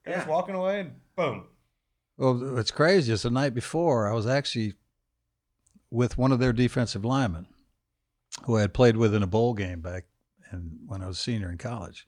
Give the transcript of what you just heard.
yeah. Just walking away and boom. Well, it's crazy. It's the night before. I was actually... With one of their defensive linemen, who I had played with in a bowl game back and when I was a senior in college,